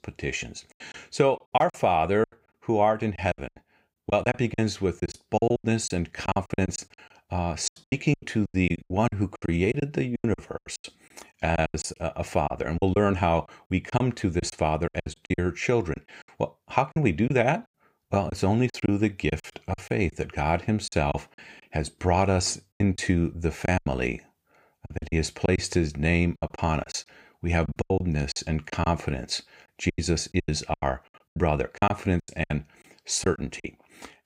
petitions. So our Father. Who art in heaven? Well, that begins with this boldness and confidence, uh, speaking to the one who created the universe as a father. And we'll learn how we come to this father as dear children. Well, how can we do that? Well, it's only through the gift of faith that God Himself has brought us into the family, uh, that He has placed His name upon us. We have boldness and confidence. Jesus is our brother confidence and certainty